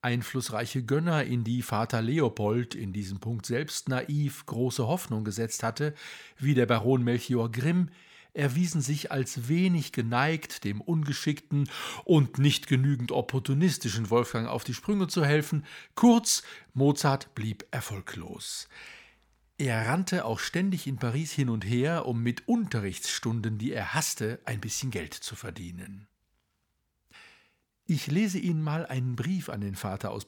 Einflussreiche Gönner, in die Vater Leopold in diesem Punkt selbst naiv große Hoffnung gesetzt hatte, wie der Baron Melchior Grimm, erwiesen sich als wenig geneigt, dem ungeschickten und nicht genügend opportunistischen Wolfgang auf die Sprünge zu helfen, kurz Mozart blieb erfolglos. Er rannte auch ständig in Paris hin und her, um mit Unterrichtsstunden, die er hasste, ein bisschen Geld zu verdienen. Ich lese Ihnen mal einen Brief an den Vater aus